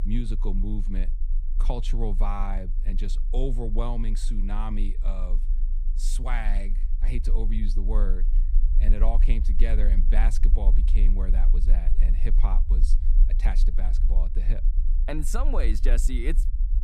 musical movement, cultural vibe, and just overwhelming tsunami of swag. I hate to overuse the word. And it all came together, and basketball became where that was at, and hip hop was. Attached to basketball at the hip. And in some ways, Jesse, it's